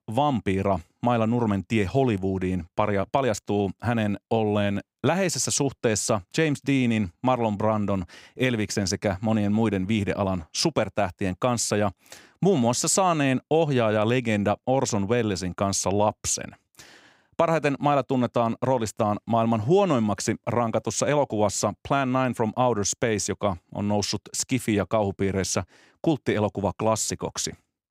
Vampiira, Maila Nurmen tie Hollywoodiin, paljastuu hänen olleen läheisessä suhteessa James Deanin, Marlon Brandon, Elviksen sekä monien muiden viihdealan supertähtien kanssa ja muun muassa saaneen ohjaaja-legenda Orson Wellesin kanssa lapsen. Parhaiten Maila tunnetaan roolistaan maailman huonoimmaksi rankatussa elokuvassa Plan 9 from Outer Space, joka on noussut Skifi- ja kauhupiireissä kulttielokuva klassikoksi.